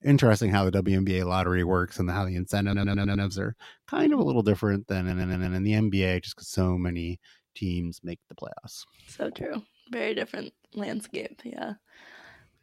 interesting how the WNBA lottery works and how the incentives are kind of a little different than in the nba just because so many teams make the playoffs so true very different landscape yeah